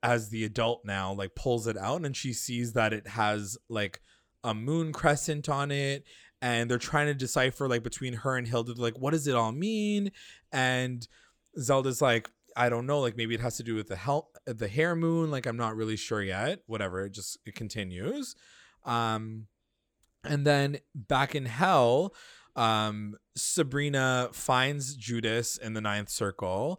as the adult now like pulls it out and she sees that it has like a moon crescent on it and they're trying to decipher like between her and Hilda, like what does it all mean? And Zelda's like, I don't know, like maybe it has to do with the hell the hair moon. Like I'm not really sure yet. Whatever. It just it continues. Um and then back in hell, um Sabrina finds Judas in the ninth circle